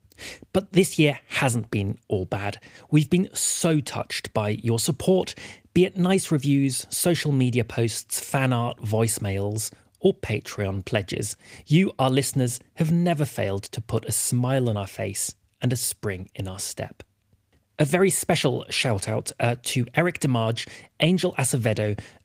But this year hasn't been all bad. We've been so touched by your support, be it nice reviews, social media posts, fan art, voicemails, or Patreon pledges. You, our listeners, have never failed to put a smile on our face and a spring in our step. A very special shout out uh, to Eric Demage, Angel Acevedo,